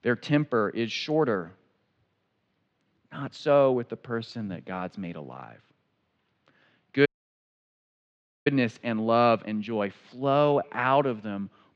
Their temper is shorter. Not so with the person that God's made alive. Goodness and love and joy flow out of them